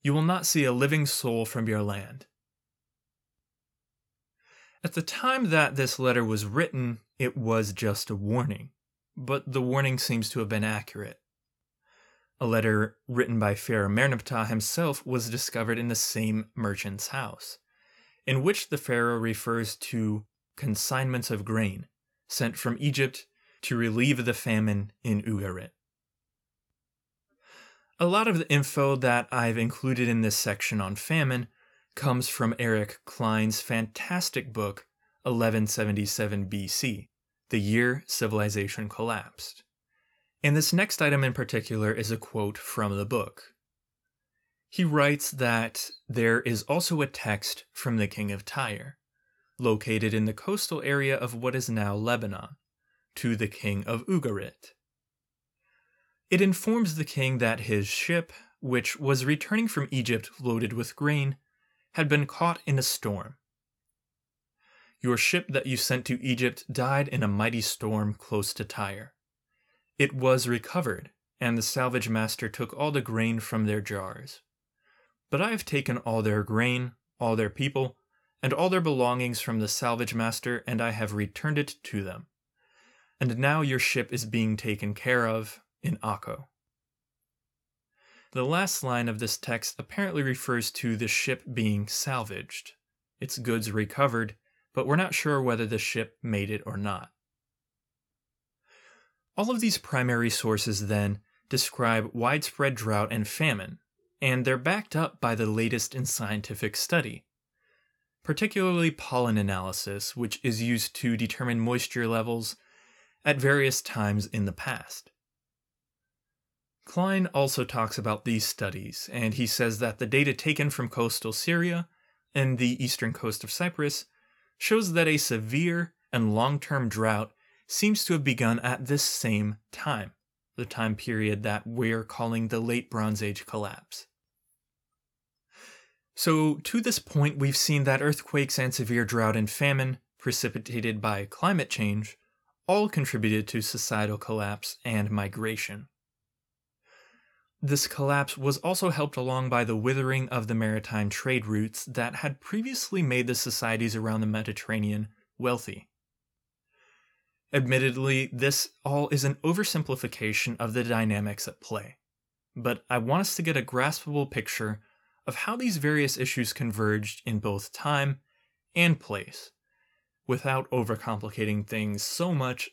You will not see a living soul from your land. At the time that this letter was written, it was just a warning, but the warning seems to have been accurate. A letter written by Pharaoh Merneptah himself was discovered in the same merchant's house, in which the Pharaoh refers to consignments of grain sent from Egypt to relieve the famine in Ugarit. A lot of the info that I've included in this section on famine Comes from Eric Klein's fantastic book, 1177 BC, the year civilization collapsed. And this next item in particular is a quote from the book. He writes that there is also a text from the king of Tyre, located in the coastal area of what is now Lebanon, to the king of Ugarit. It informs the king that his ship, which was returning from Egypt loaded with grain, had been caught in a storm. Your ship that you sent to Egypt died in a mighty storm close to Tyre. It was recovered, and the salvage master took all the grain from their jars. But I have taken all their grain, all their people, and all their belongings from the salvage master, and I have returned it to them. And now your ship is being taken care of in Akko. The last line of this text apparently refers to the ship being salvaged, its goods recovered, but we're not sure whether the ship made it or not. All of these primary sources then describe widespread drought and famine, and they're backed up by the latest in scientific study, particularly pollen analysis, which is used to determine moisture levels at various times in the past. Klein also talks about these studies, and he says that the data taken from coastal Syria and the eastern coast of Cyprus shows that a severe and long term drought seems to have begun at this same time, the time period that we're calling the Late Bronze Age Collapse. So, to this point, we've seen that earthquakes and severe drought and famine, precipitated by climate change, all contributed to societal collapse and migration. This collapse was also helped along by the withering of the maritime trade routes that had previously made the societies around the Mediterranean wealthy. Admittedly, this all is an oversimplification of the dynamics at play, but I want us to get a graspable picture of how these various issues converged in both time and place without overcomplicating things so much